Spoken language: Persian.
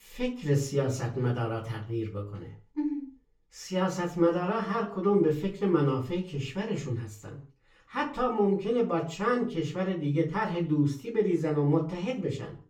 فکر سیاست مدارا تغییر بکنه سیاست مدارا هر کدوم به فکر منافع کشورشون هستن حتی ممکنه با چند کشور دیگه طرح دوستی بریزن و متحد بشن